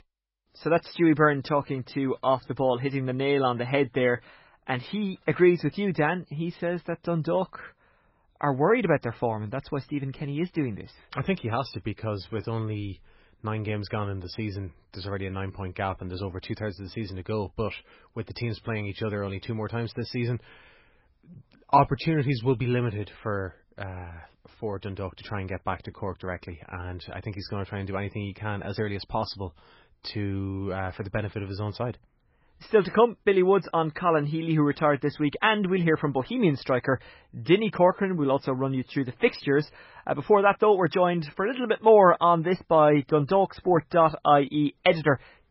so that's Stewie burn talking to off the ball hitting the nail on the head there and he agrees with you, Dan. He says that Dundalk are worried about their form, and that's why Stephen Kenny is doing this. I think he has to because with only nine games gone in the season, there's already a nine-point gap, and there's over two-thirds of the season to go. But with the teams playing each other only two more times this season, opportunities will be limited for uh, for Dundalk to try and get back to Cork directly. And I think he's going to try and do anything he can as early as possible to uh, for the benefit of his own side. Still to come, Billy Woods on Colin Healy, who retired this week, and we'll hear from Bohemian striker Dinny Corcoran. We'll also run you through the fixtures. Uh, before that, though, we're joined for a little bit more on this by Dundalksport.ie editor